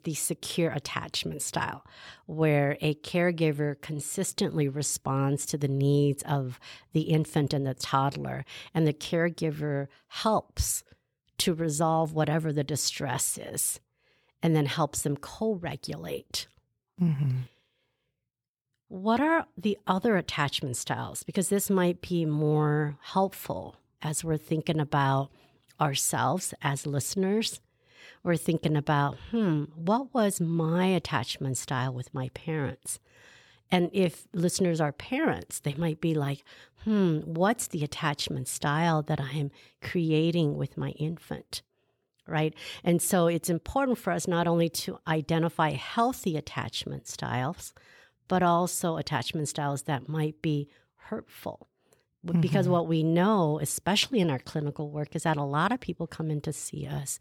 the secure attachment style, where a caregiver consistently responds to the needs of the infant and the toddler, and the caregiver helps to resolve whatever the distress is and then helps them co regulate. Mm-hmm. What are the other attachment styles? Because this might be more helpful as we're thinking about. Ourselves as listeners, we're thinking about, hmm, what was my attachment style with my parents? And if listeners are parents, they might be like, hmm, what's the attachment style that I'm creating with my infant? Right? And so it's important for us not only to identify healthy attachment styles, but also attachment styles that might be hurtful because mm-hmm. what we know especially in our clinical work is that a lot of people come in to see us